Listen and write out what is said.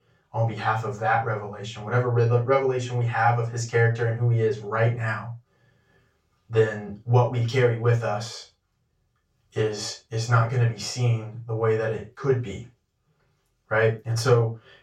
on behalf of that revelation, whatever re- revelation we have of his character and who he is right now, then what we carry with us is, is not going to be seen the way that it could be right and so